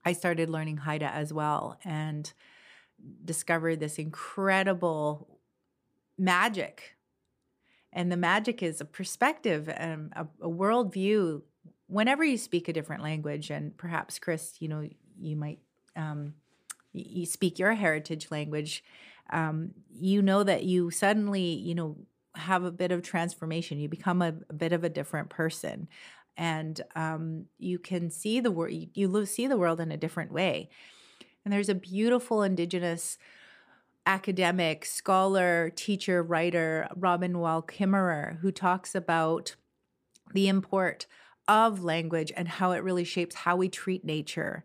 I started learning Haida as well and discovered this incredible magic. And the magic is a perspective and a, a worldview. Whenever you speak a different language, and perhaps Chris, you know you might um, you speak your heritage language um, you know that you suddenly you know have a bit of transformation you become a, a bit of a different person and um, you can see the world you, you see the world in a different way and there's a beautiful indigenous academic scholar teacher writer robin wall kimmerer who talks about the import of language and how it really shapes how we treat nature